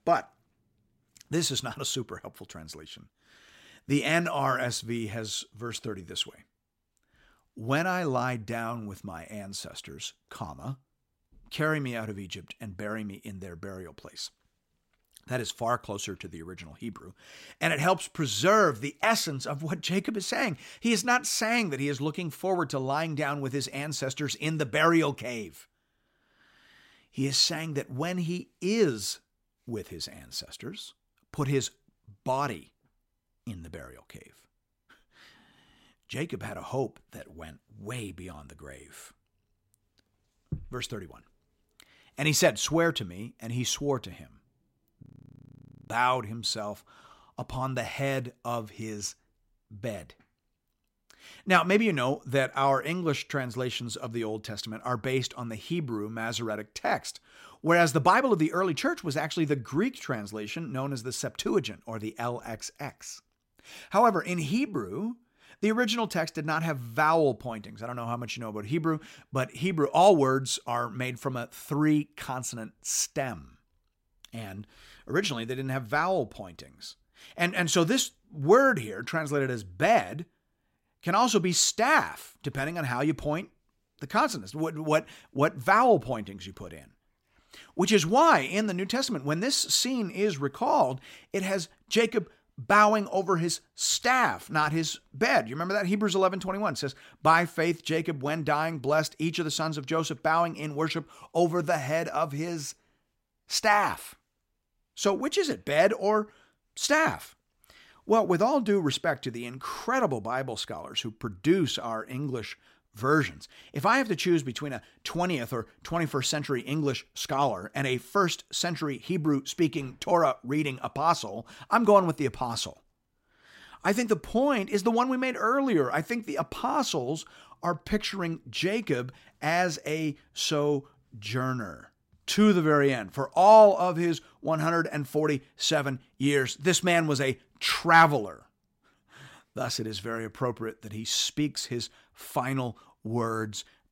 But this is not a super helpful translation. The NRSV has verse 30 this way When I lie down with my ancestors, comma, carry me out of Egypt and bury me in their burial place. That is far closer to the original Hebrew. And it helps preserve the essence of what Jacob is saying. He is not saying that he is looking forward to lying down with his ancestors in the burial cave. He is saying that when he is with his ancestors, put his body in the burial cave. Jacob had a hope that went way beyond the grave. Verse 31. And he said, Swear to me. And he swore to him. bowed himself upon the head of his bed. Now, maybe you know that our English translations of the Old Testament are based on the Hebrew Masoretic text, whereas the Bible of the early church was actually the Greek translation known as the Septuagint or the LXX. However, in Hebrew, the original text did not have vowel pointings. I don't know how much you know about Hebrew, but Hebrew, all words are made from a three consonant stem. And originally, they didn't have vowel pointings. And, and so, this word here, translated as bed, can also be staff, depending on how you point the consonants, what, what, what vowel pointings you put in. Which is why, in the New Testament, when this scene is recalled, it has Jacob bowing over his staff, not his bed. You remember that? Hebrews 11 21 says, By faith, Jacob, when dying, blessed each of the sons of Joseph, bowing in worship over the head of his staff. So, which is it, bed or staff? Well, with all due respect to the incredible Bible scholars who produce our English versions, if I have to choose between a 20th or 21st century English scholar and a first century Hebrew speaking Torah reading apostle, I'm going with the apostle. I think the point is the one we made earlier. I think the apostles are picturing Jacob as a sojourner to the very end for all of his 147 years this man was a traveler thus it is very appropriate that he speaks his final words